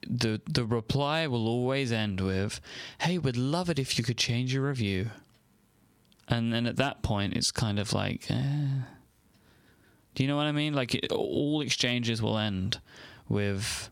the, the reply will always end with, hey, we'd love it if you could change your review. And then at that point, it's kind of like, eh. Do you know what I mean? Like it, all exchanges will end with,